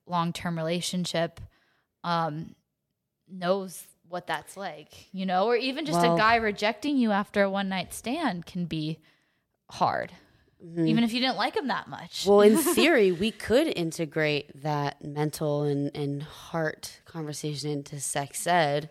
long-term relationship um, knows what that's like you know or even just well, a guy rejecting you after a one night stand can be hard mm-hmm. even if you didn't like him that much well in theory we could integrate that mental and, and heart conversation into sex ed